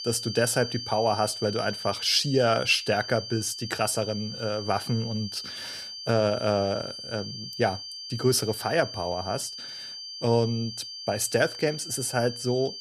dass du deshalb die Power hast, weil du einfach schier stärker bist, die krasseren äh, Waffen und äh, äh, ja, die größere Firepower hast. Und bei Stealth Games ist es halt so,